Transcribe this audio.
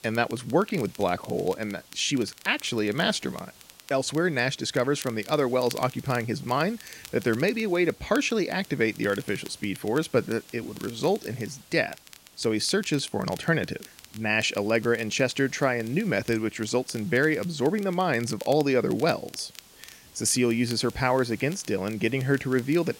and that was working with Black Hole, and that she was actually a mastermind. Elsewhere, Nash discovers from the other wells occupying his mine that there may be a way to partially activate the artificial speed force, but that it would result in his death, so he searches for an alternative. Nash, Allegra, and Chester try a new method, which results in Barry absorbing the minds of all the other wells. Cecile uses her powers against Dylan, getting her to reveal that